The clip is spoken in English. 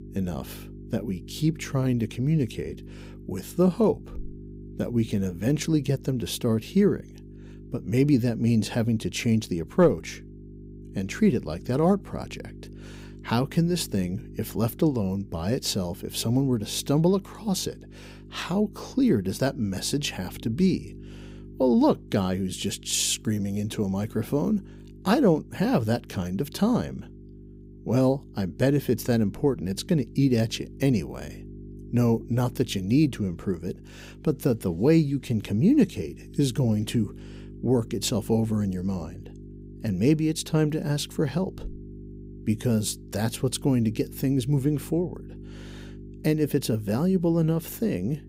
enough. That we keep trying to communicate with the hope that we can eventually get them to start hearing. But maybe that means having to change the approach and treat it like that art project. How can this thing, if left alone by itself, if someone were to stumble across it, how clear does that message have to be? Well, look, guy who's just screaming into a microphone, I don't have that kind of time. Well, I bet if it's that important, it's going to eat at you anyway. No, not that you need to improve it, but that the way you can communicate is going to work itself over in your mind. And maybe it's time to ask for help because that's what's going to get things moving forward. And if it's a valuable enough thing,